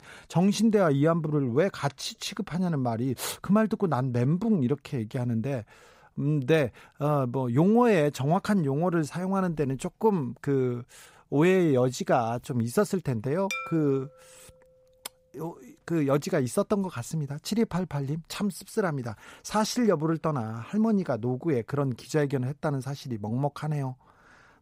정신대와 이안부를왜 같이 취급하냐는 말이 그말 듣고 난 멘붕 이렇게 얘기하는데 음~ 네 어~ 뭐~ 용어에 정확한 용어를 사용하는 데는 조금 그~ 오해의 여지가 좀 있었을 텐데요 그~ 요, 그 여지가 있었던 것 같습니다 7 2 8 8님참 씁쓸합니다 사실 여부를 떠나 할머니가 노구에 그런 기자회견을 했다는 사실이 먹먹하네요